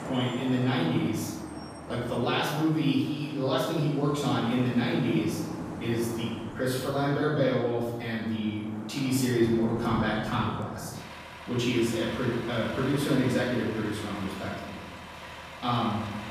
point in the 90s, like the last movie he the last thing he works on in the 90s is the christopher lambert beowulf and the tv series mortal kombat conquest which he is a, pro, a producer and executive producer on respectively um,